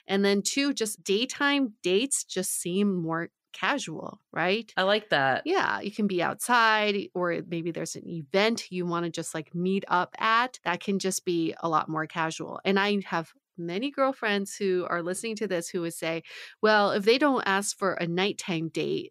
And then two, just daytime dates just seem more casual, right? I like that. Yeah. You can be outside, or maybe there's an event you want to just like meet up at that can just be a lot more casual. And I have many girlfriends who are listening to this who would say well if they don't ask for a nighttime date